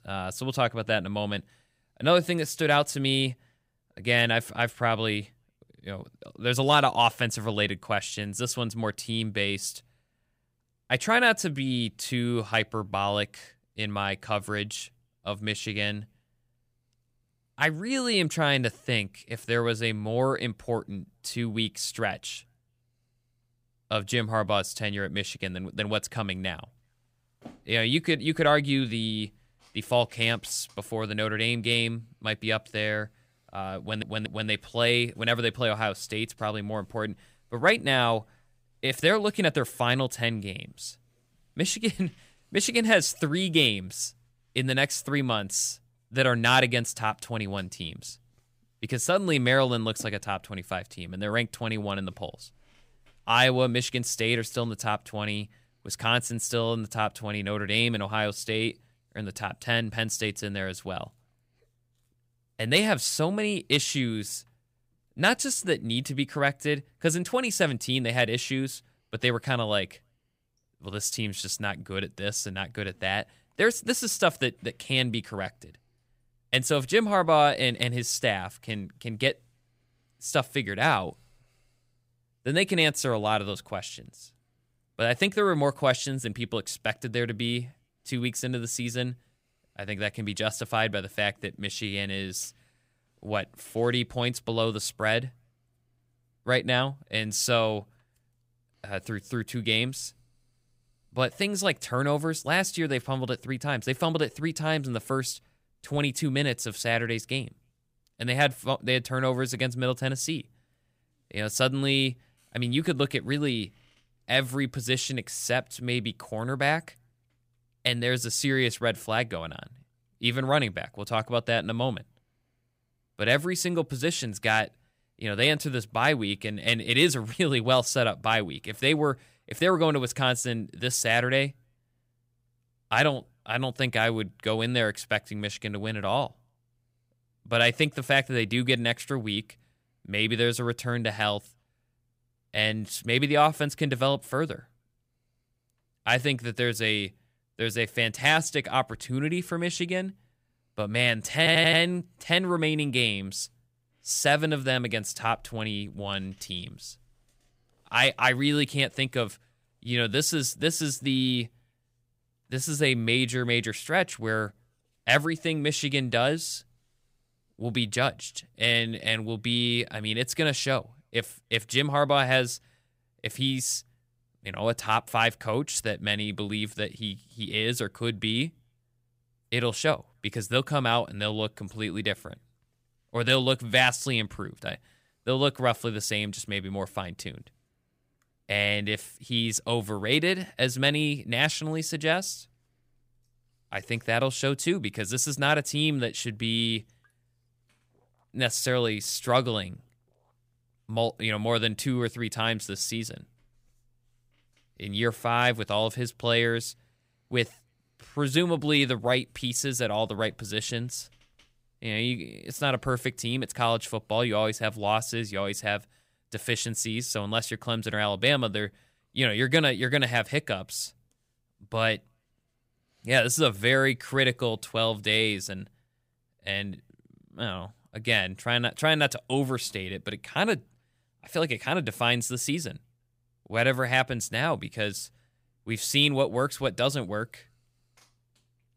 Uh, so we'll talk about that in a moment. Another thing that stood out to me, again, I've, I've probably. You know, there's a lot of offensive related questions. This one's more team based. I try not to be too hyperbolic in my coverage of Michigan. I really am trying to think if there was a more important two week stretch of Jim Harbaugh's tenure at Michigan than than what's coming now. Yeah, you, know, you could you could argue the the fall camps before the Notre Dame game might be up there. Uh, when they play whenever they play ohio state it 's probably more important, but right now, if they 're looking at their final 10 games, Michigan, Michigan has three games in the next three months that are not against top 21 teams because suddenly Maryland looks like a top 25 team, and they 're ranked 21 in the polls. Iowa, Michigan State are still in the top 20, Wisconsin 's still in the top 20. Notre Dame and Ohio State are in the top 10. Penn state's in there as well. And they have so many issues, not just that need to be corrected, because in 2017, they had issues, but they were kind of like, well, this team's just not good at this and not good at that. There's, this is stuff that, that can be corrected. And so if Jim Harbaugh and, and his staff can can get stuff figured out, then they can answer a lot of those questions. But I think there were more questions than people expected there to be two weeks into the season. I think that can be justified by the fact that Michigan is what 40 points below the spread right now and so uh, through through two games but things like turnovers last year they fumbled it three times they fumbled it three times in the first 22 minutes of Saturday's game and they had they had turnovers against Middle Tennessee you know suddenly I mean you could look at really every position except maybe cornerback and there's a serious red flag going on. Even running back. We'll talk about that in a moment. But every single position's got you know, they enter this bye week and and it is a really well set up bye week. If they were if they were going to Wisconsin this Saturday, I don't I don't think I would go in there expecting Michigan to win at all. But I think the fact that they do get an extra week, maybe there's a return to health, and maybe the offense can develop further. I think that there's a there's a fantastic opportunity for Michigan, but man, 10, 10 remaining games, 7 of them against top 21 teams. I I really can't think of, you know, this is this is the this is a major major stretch where everything Michigan does will be judged and and will be I mean, it's going to show if if Jim Harbaugh has if he's you know, a top five coach that many believe that he, he is or could be, it'll show because they'll come out and they'll look completely different or they'll look vastly improved. I, they'll look roughly the same, just maybe more fine tuned. And if he's overrated, as many nationally suggest, I think that'll show too, because this is not a team that should be necessarily struggling you know, more than two or three times this season in year 5 with all of his players with presumably the right pieces at all the right positions you know you, it's not a perfect team it's college football you always have losses you always have deficiencies so unless you're Clemson or Alabama they you know you're going to you're going to have hiccups but yeah this is a very critical 12 days and and you know, again trying not trying not to overstate it but it kind of i feel like it kind of defines the season Whatever happens now, because we've seen what works, what doesn't work.